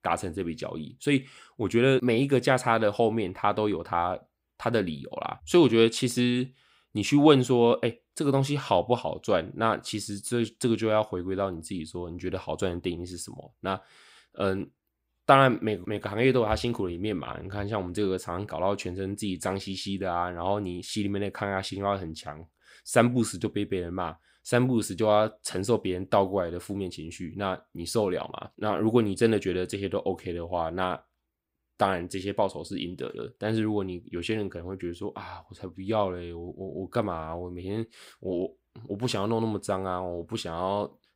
达成这笔交易？所以我觉得每一个价差的后面，他都有他他的理由啦。所以我觉得其实你去问说，哎、欸，这个东西好不好赚？那其实这这个就要回归到你自己说，你觉得好赚的定义是什么？那，嗯。当然每，每每个行业都有它辛苦的一面嘛。你看，像我们这个常常搞到全身自己脏兮兮的啊，然后你心里面的抗压心力很强，三不时就被别人骂，三不时就要承受别人倒过来的负面情绪，那你受得了吗？那如果你真的觉得这些都 OK 的话，那当然这些报酬是赢得的。但是如果你有些人可能会觉得说啊，我才不要嘞，我我我干嘛、啊？我每天我我不想要弄那么脏啊，我不想要。